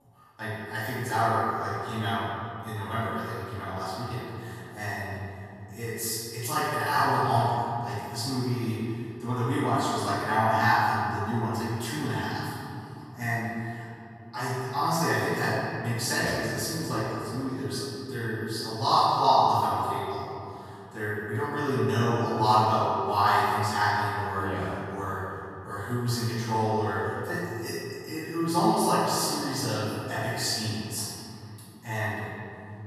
Like I think it's out already. Like it came out in November. I think it came out last weekend, and it's it's like an hour longer. Like this movie the one that we watched was like an hour and a half and the new one's like two and a half and i honestly i think that makes sense because yeah. it seems like with this movie there's there's a lot of plot left on the table There, we don't really know a lot about why things happened or yeah. or, or who was in control or th- it, it, it was almost like a series of epic scenes and